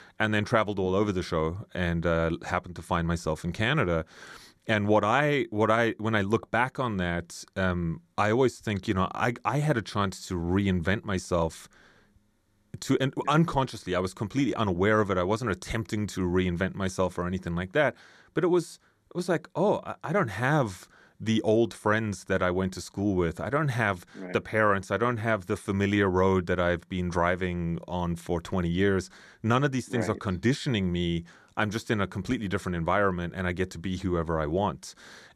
and then traveled all over the show. And uh, happened to find myself in Canada. And what I, what I, when I look back on that, um, I always think, you know, I, I had a chance to reinvent myself. To and unconsciously, I was completely unaware of it. I wasn't attempting to reinvent myself or anything like that. But it was. It was like, oh, I don't have the old friends that I went to school with. I don't have right. the parents. I don't have the familiar road that I've been driving on for 20 years. None of these things right. are conditioning me. I'm just in a completely different environment and I get to be whoever I want.